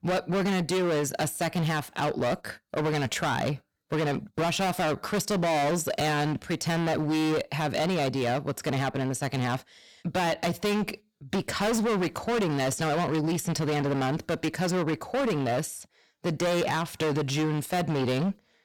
what we're going to do is a second half outlook, or we're going to try. We're going to brush off our crystal balls and pretend that we have any idea what's going to happen in the second half. But I think because we're recording this, now I won't release until the end of the month, but because we're recording this the day after the June Fed meeting,